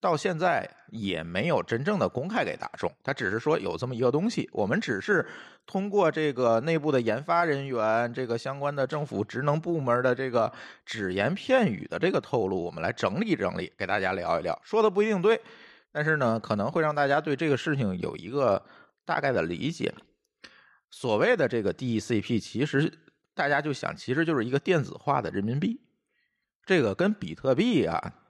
到现在也没有真正的公开给大众，他只是说有这么一个东西，我们只是通过这个内部的研发人员、这个相关的政府职能部门的这个只言片语的这个透露，我们来整理整理，给大家聊一聊。说的不一定对，但是呢，可能会让大家对这个事情有一个大概的理解。所谓的这个 DECp，其实大家就想，其实就是一个电子化的人民币，这个跟比特币啊。